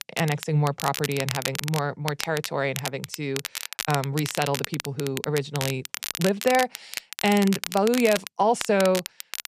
annexing more property and having more more territory and having to um, resettle the people who originally lived there and valuyev also